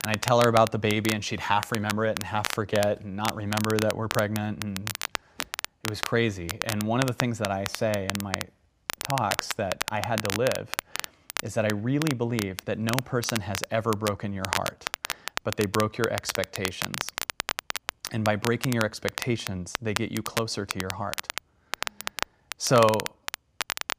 And I'd tell her about the baby, and she'd half remember it and half forget and not remember that we're pregnant. And it was crazy. And one of the things that I say in my talks that I had to live is that I really believe that no person has ever broken your heart, but they broke your expectations. And by breaking your expectations, they get you closer to your heart. So,